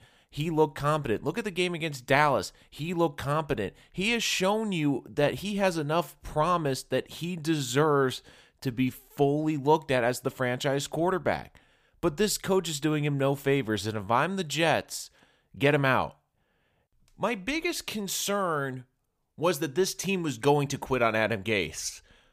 he looked competent. Look at the game against Dallas. He looked competent. He has shown you that he has enough promise that he deserves. To be fully looked at as the franchise quarterback. But this coach is doing him no favors. And if I'm the Jets, get him out. My biggest concern was that this team was going to quit on Adam Gase.